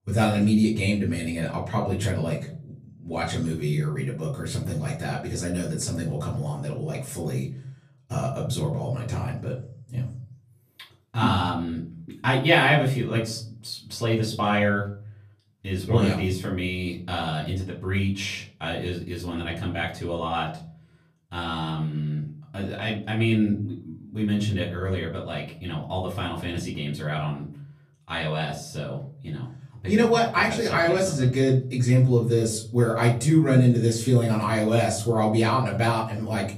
without an immediate game demanding it, I'll probably try to like watch a movie or read a book or something like that because I know that something will come along that it will like fully uh, absorb all my time. But yeah. Um I yeah I have a few like S- S- slay the spire is one oh, yeah. of these for me uh into the breach uh, is is one that I come back to a lot um I I, I mean we, we mentioned it earlier but like you know all the final fantasy games are out on iOS so you know they you know what like actually ios is a good example of this where i do run into this feeling on ios where i'll be out and about and like